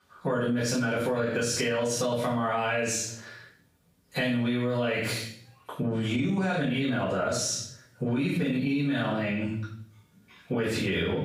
or to mix a metaphor, like the scales fell from our eyes, and we were like you haven't emailed us. We've been emailing with you